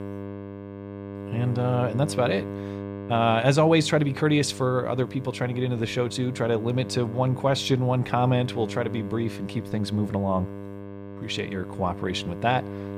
And uh, and that's about it. Uh, as always, try to be courteous for other people trying to get into the show too. Try to limit to one question, one comment. We'll try to be brief and keep things moving along. Appreciate your cooperation with that.